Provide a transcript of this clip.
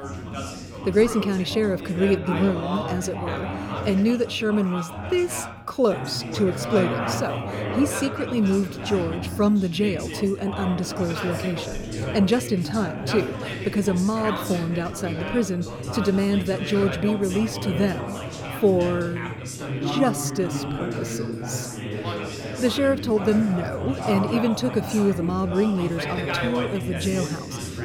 The Grayson County Sheriff could read the room, as it were, and knew that Sherman was this close to exploding, so he secretly moved George from the jail to an undisclosed location. And just in time, too, because a mob formed outside the prison to demand that George be released to them for justice purposes. The sheriff told them no, and even took a few of the mob ringleaders on a tour of the jailhouse